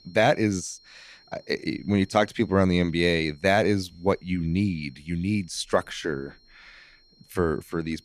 that is when you talk to people around the NBA that is what you need you need structure for for these